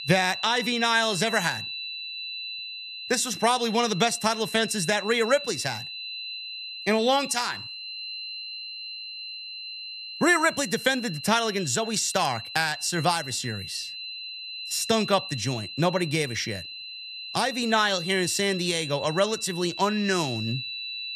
that Ivy Niles ever had. This was probably one of the best title offenses that Rhea Ripley's had in a long time. Rhea Ripley defended the title against Zoe Stark at Survivor Series, stunk up the joint. Nobody gave a shit. Ivy Nile here in San Diego, a relatively unknown